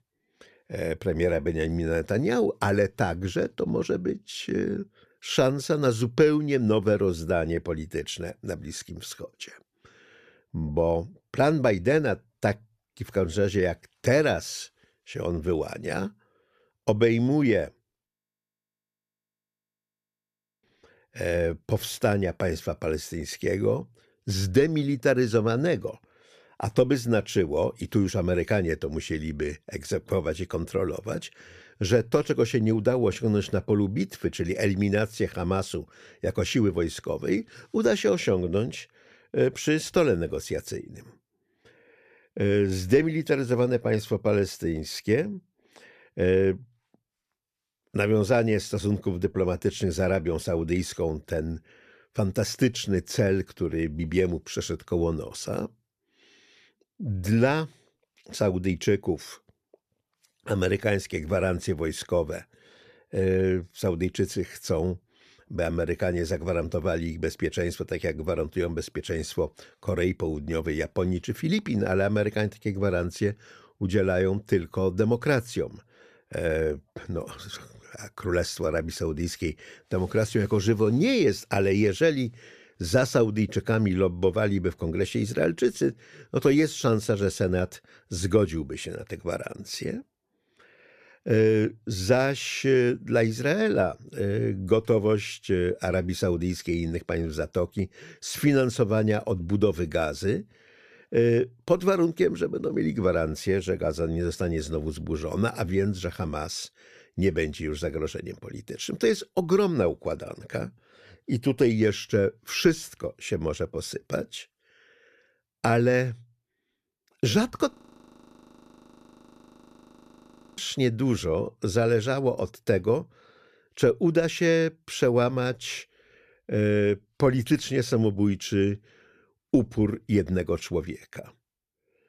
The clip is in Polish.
premiera Benjamina Netanyahu, ale także to może być szansa na zupełnie nowe rozdanie polityczne na Bliskim Wschodzie. Bo plan Bidena, taki w każdym razie jak teraz się on wyłania, obejmuje powstania państwa palestyńskiego zdemilitaryzowanego. A to by znaczyło, i tu już Amerykanie to musieliby egzekwować i kontrolować, że to, czego się nie udało osiągnąć na polu bitwy, czyli eliminację Hamasu jako siły wojskowej, uda się osiągnąć przy stole negocjacyjnym. Zdemilitaryzowane państwo palestyńskie nawiązanie stosunków dyplomatycznych z Arabią Saudyjską ten fantastyczny cel, który Bibiemu przeszedł koło nosa. Dla Saudyjczyków amerykańskie gwarancje wojskowe. Yy, Saudyjczycy chcą, by Amerykanie zagwarantowali ich bezpieczeństwo, tak jak gwarantują bezpieczeństwo Korei Południowej, Japonii czy Filipin, ale Amerykanie takie gwarancje udzielają tylko demokracjom. Yy, no, Królestwo Arabii Saudyjskiej demokracją jako żywo nie jest, ale jeżeli. Za Saudyjczykami lobbowaliby w kongresie Izraelczycy, no to jest szansa, że Senat zgodziłby się na te gwarancje. Zaś dla Izraela gotowość Arabii Saudyjskiej i innych państw Zatoki sfinansowania odbudowy gazy, pod warunkiem, że będą mieli gwarancję, że gaza nie zostanie znowu zburzona, a więc, że Hamas nie będzie już zagrożeniem politycznym. To jest ogromna układanka. I tutaj jeszcze wszystko się może posypać, ale rzadko tak strasznie dużo zależało od tego, czy uda się przełamać y, politycznie samobójczy upór jednego człowieka.